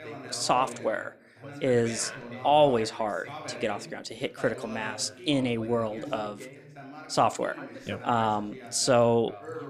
Software is always hard to get off the ground to hit critical mass in a world of software. Yep. Um, so